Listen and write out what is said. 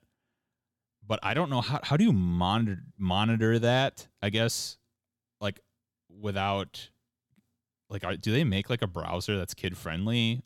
But I don't know how. How do you monitor monitor that? I guess like without, like, are, do they make like a browser that's kid friendly,